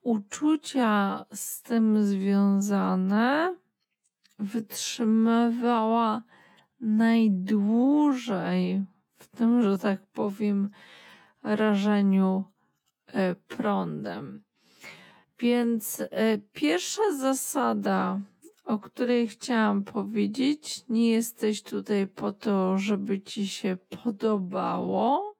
uczucia z tym związane, wytrzymywała. Najdłużej w tym, że tak powiem, rażeniu prądem. Więc pierwsza zasada, o której chciałam powiedzieć, nie jesteś tutaj po to, żeby ci się podobało.